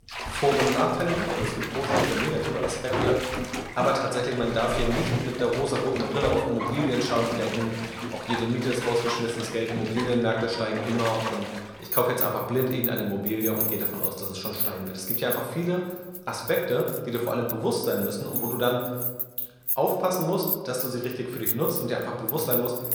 Vor- und Nachteile gibt, also es gibt positive und negative Aspekte. Aber tatsächlich, man darf hier nicht mit der rosaroten Brille auf Immobilien schauen und denken, auch jede Miete ist rausgeschmissen, das Geld, Immobilienmärkte steigen immer und ich kaufe jetzt einfach blind irgendeine Immobilie und gehe davon aus, dass es schon steigen wird. Es gibt ja einfach viele Aspekte, die dir vor allem bewusst sein müssen und wo du dann Aufpassen musst, dass du sie richtig für dich nutzt und dir einfach bewusst sein musst,